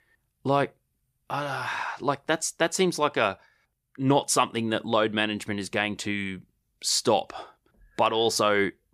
like uh, like that's that seems like a not something that load management is going to stop but also